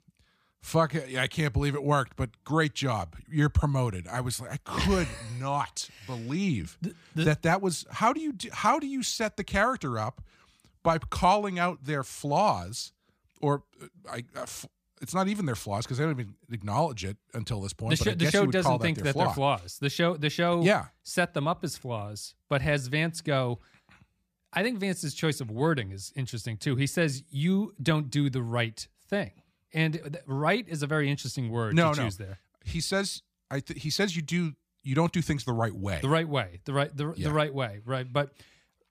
fuck it i can't believe it worked but great job you're promoted i was like i could not believe the, the, that that was how do you do, how do you set the character up by calling out their flaws or uh, i uh, it's not even their flaws because they don't even acknowledge it until this point the, but sho- the show doesn't think that, that flaw. they're flaws the show the show yeah. set them up as flaws but has vance go i think vance's choice of wording is interesting too he says you don't do the right thing and right is a very interesting word no, to choose. No. There, he says. I th- he says you do. You don't do things the right way. The right way. The right. The, yeah. the right way. Right. But